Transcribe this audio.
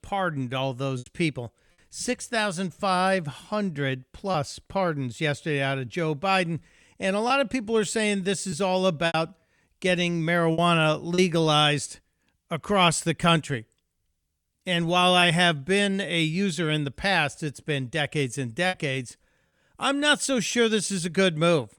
pardoned all those people. 6,500 plus pardons yesterday out of Joe Biden. And a lot of people are saying this is all about getting marijuana legalized across the country. And while I have been a user in the past, it's been decades and decades, I'm not so sure this is a good move.